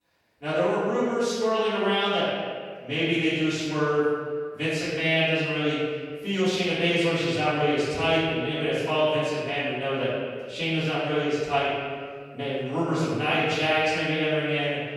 Now, there were rumors swirling around that maybe they do a swerve. Vince McMahon doesn't really feel Shayna Baszler. She's not really his type. And anybody that's followed Vince McMahon would know that Shayna's not really his type. Rumors of Nia Jax maybe entering in,